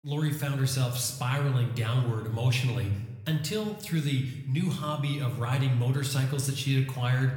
Lori found herself spiraling downward emotionally until, through the new hobby of riding motorcycles that she had acquired,